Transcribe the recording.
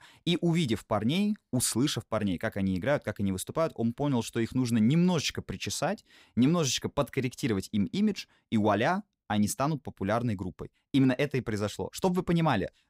И увидев парней, услышав парней, как они играют, как они выступают, он понял, что их нужно немножечко причесать, немножечко подкорректировать им имидж, и вуаля, они станут популярной группой именно это и произошло. Чтобы вы понимали,